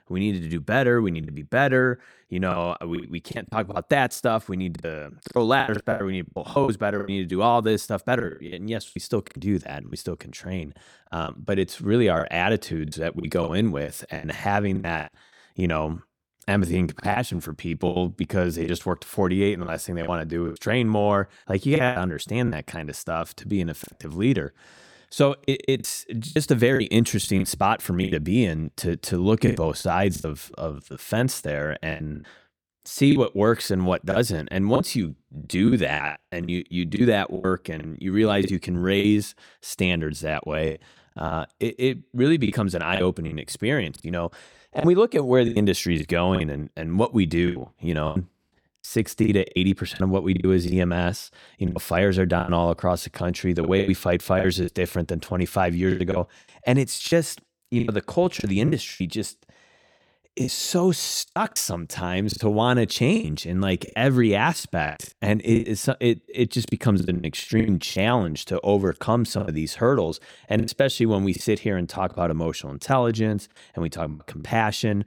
we needed to do better, we need to be better, you know we we can't talk about that stuff, we need to throw ladders better, we need to pull hose better, we need to do all this stuff better, and yes, we still can do that, and we still can train, um, but it's really our attitudes that we go in with, and having that you know. Empathy and compassion for people because they just worked forty eight, and the last thing they want to do is train more. Like you got to understand that kind of stuff to be an effective leader. So it, it's just a very interesting spot for me to be in to to look at both sides of of the fence there and see what works and what doesn't. And once you do that and you you do that work and you realize you can raise standards that way, uh, it, it really becomes an eye opening experience. You know and we look at where the industry is going and, and what we do you know 60 to 80% of what we do is ems you know fires are done all across the country the way we fight fires is different than 25 years ago and it's just you know the culture of the industry just is so stuck sometimes to want to change in like every aspect, and it is it it just becomes an extreme challenge to overcome some of these hurdles. And especially when we sit here and talk about emotional intelligence, and we talk about compassion,